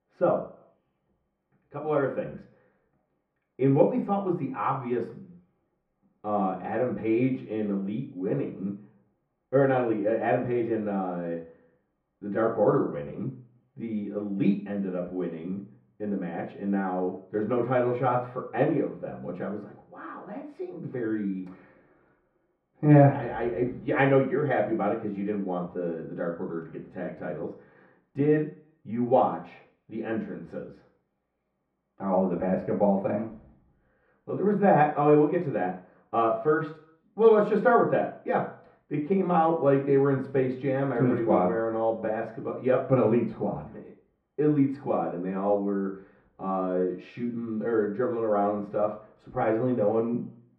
So, a couple other things. In what we thought was the obvious uh Adam Page and Elite winning, or not Elite, Adam Page and uh, the Dark Order winning, the Elite ended up winning in the match and now there's no title shots for any of them which i was like wow that seemed very yeah i i, I, I know you're happy about it because you didn't want the the dark order to get the tag titles did you watch the entrances oh the basketball thing well there was that oh yeah we'll get to that uh first well let's just start with that yeah they came out like they were in space jam everybody was wearing all basketball yep but elite squad Elite squad, and they all were uh, shooting or dribbling around and stuff. Surprisingly, no one